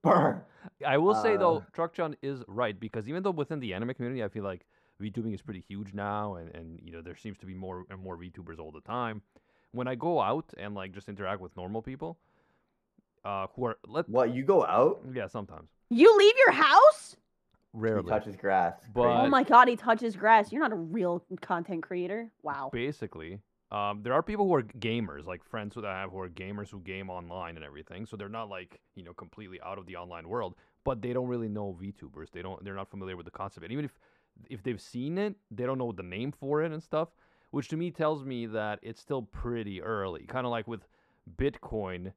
I will uh, say though, Truck John is right because even though within the anime community, I feel like. VTubing is pretty huge now and, and, you know, there seems to be more and more VTubers all the time. When I go out and, like, just interact with normal people, uh, who are... Let, what, uh, you go out? Yeah, sometimes. You leave your house? Rarely. He touches grass. But, oh, my God, he touches grass. You're not a real content creator. Wow. Basically, um, there are people who are gamers, like, friends who I have who are gamers who game online and everything, so they're not, like, you know, completely out of the online world, but they don't really know VTubers. They don't... They're not familiar with the concept. Even if... If they've seen it, they don't know the name for it and stuff, which to me tells me that it's still pretty early. Kind of like with Bitcoin,